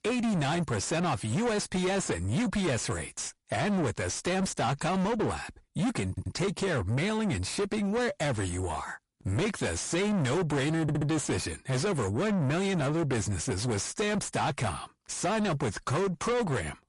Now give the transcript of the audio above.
89% off USPS and UPS rates. And with the Stamps.com mobile app, you can take care of mailing and shipping wherever you are. Make the same no brainer decision as over 1 million other businesses with Stamps.com. Sign up with Code Program